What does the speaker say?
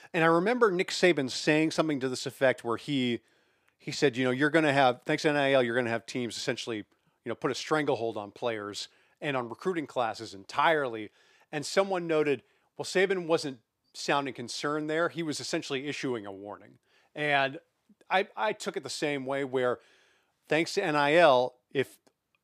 and I remember Nick Saban saying something to this effect where he he said, you know, you're going to have thanks to NIL, you're going to have teams essentially, you know, put a stranglehold on players and on recruiting classes entirely. And someone noted, well Saban wasn't sounding concerned there. He was essentially issuing a warning. And I, I took it the same way where thanks to nil if